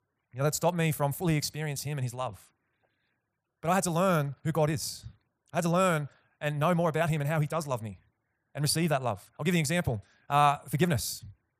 You know, that stopped me from fully experiencing Him and His love. But I had to learn who God is. I had to learn and know more about Him and how He does love me and receive that love. I'll give you an example uh, forgiveness.